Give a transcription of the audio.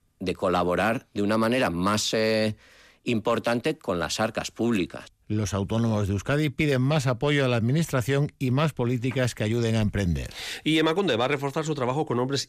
de colaborar de una manera más eh, importante con las arcas públicas. Los autónomos de Euskadi piden más apoyo a la administración y más políticas que ayuden a emprender. Y Emaconde va a reforzar su trabajo con hombres